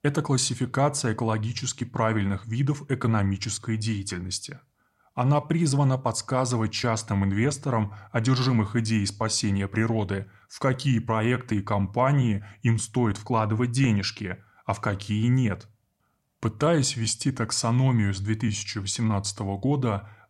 это классификация экологически правильных видов экономической деятельности. Она призвана подсказывать частным инвесторам, одержимых идеей спасения природы, в какие проекты и компании им стоит вкладывать денежки, а в какие нет. Пытаясь ввести таксономию с 2018 года,